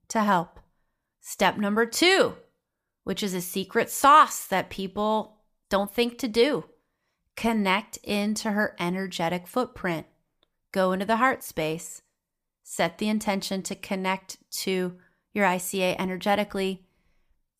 to help step number 2 which is a secret sauce that people don't think to do connect into her energetic footprint go into the heart space set the intention to connect to your ica energetically